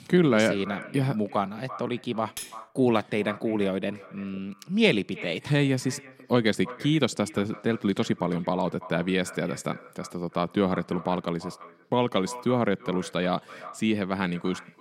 kyllä, siinä ja, ja... mukana, että oli kiva kuulla teidän kuulijoiden mm, mielipiteitä. Hei ja siis oikeasti kiitos tästä, teiltä tuli tosi paljon palautetta ja viestejä tästä, tästä tota palkallisesta työharjoittelusta ja siihen vähän, niin kuin just